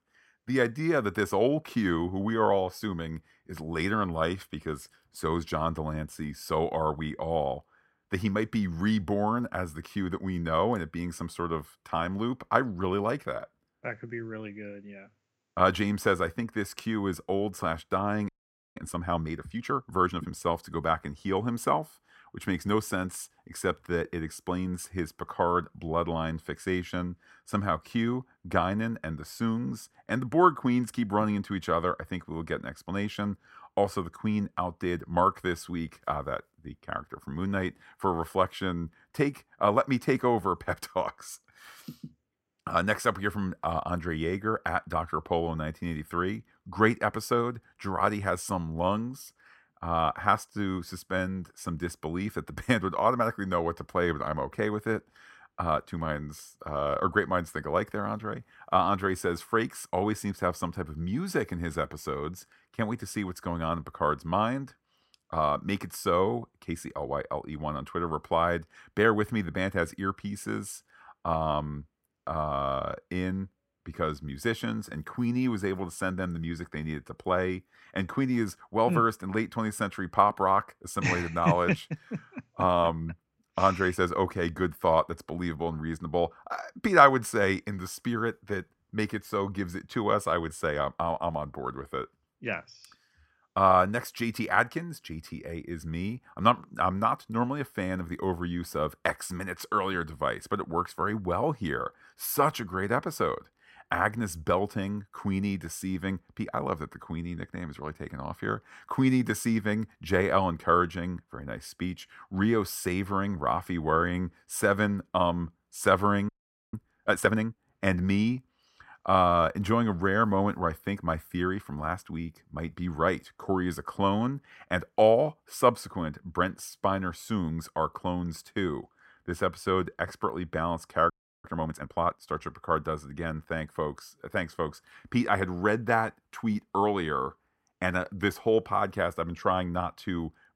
The idea that this old Q, who we are all assuming is later in life, because so is John Delancey, so are we all. That he might be reborn as the Q that we know, and it being some sort of time loop, I really like that. That could be really good, yeah. Uh, James says, "I think this Q is old slash dying, and somehow made a future version of himself to go back and heal himself, which makes no sense except that it explains his Picard bloodline fixation. Somehow, Q, Guinan, and the Sungs and the Borg queens keep running into each other. I think we will get an explanation." Also, the queen outdid Mark this week. Uh, that the character from Moon Knight for reflection. Take, uh, let me take over pep talks. Uh, next up, we hear from uh, Andre Jaeger at Doctor Polo 1983. Great episode. gerardi has some lungs. Uh, has to suspend some disbelief that the band would automatically know what to play, but I'm okay with it. Uh, two minds, uh, or great minds think alike there, Andre. Uh, Andre says, Frakes always seems to have some type of music in his episodes. Can't wait to see what's going on in Picard's mind. Uh, Make it so, Casey L Y L E 1 on Twitter replied, Bear with me, the band has earpieces um, uh, in because musicians, and Queenie was able to send them the music they needed to play. And Queenie is well versed mm. in late 20th century pop rock, assimilated knowledge. um, andre says okay good thought that's believable and reasonable uh, pete i would say in the spirit that make it so gives it to us i would say i'm, I'm on board with it yes uh, next jt adkins jta is me i'm not i'm not normally a fan of the overuse of x minutes earlier device but it works very well here such a great episode Agnes belting, Queenie deceiving. P. I love that the Queenie nickname is really taken off here. Queenie deceiving, J. L. encouraging. Very nice speech. Rio savoring, Rafi worrying. Seven, um, severing, uh, sevening, and me uh, enjoying a rare moment where I think my theory from last week might be right. Corey is a clone, and all subsequent Brent Spiner songs are clones too. This episode expertly balanced character moments and plot. Star Trek Picard does it again. Thank folks, thanks, folks. Pete, I had read that tweet earlier, and uh, this whole podcast I've been trying not to